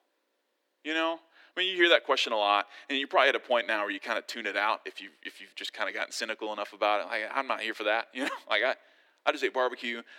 you know I mean you hear that question a lot, and you are probably at a point now where you kind of tune it out if you if you've just kind of gotten cynical enough about it like I'm not here for that, you know like i I just ate barbecue,